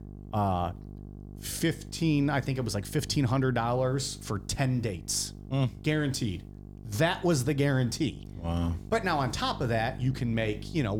uh, 15. I think it was like fifteen hundred dollars for ten dates mm. guaranteed. That was the guarantee. Wow! But now, on top of that, you can make you know